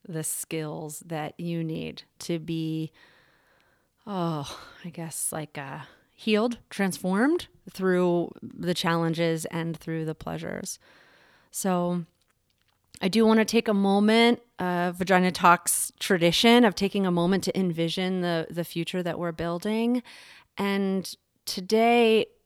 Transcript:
the skills that you need to be oh i guess like uh healed transformed through the challenges and through the pleasures so i do want to take a moment of uh, vagina talks tradition of taking a moment to envision the, the future that we're building and today